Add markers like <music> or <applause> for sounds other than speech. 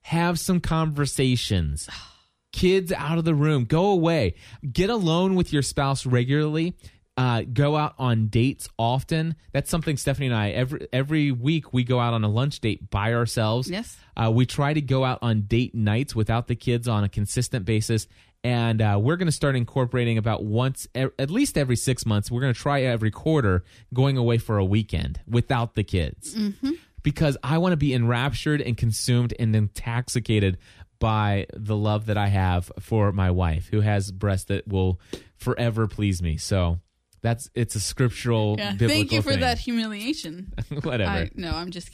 have some conversations kids out of the room go away get alone with your spouse regularly uh, go out on dates often. That's something Stephanie and I. Every every week we go out on a lunch date by ourselves. Yes. Uh, we try to go out on date nights without the kids on a consistent basis. And uh, we're going to start incorporating about once, e- at least every six months. We're going to try every quarter going away for a weekend without the kids mm-hmm. because I want to be enraptured and consumed and intoxicated by the love that I have for my wife, who has breasts that will forever please me. So. That's it's a scriptural, yeah, biblical. Thank you for thing. that humiliation. <laughs> Whatever. I, no, I'm just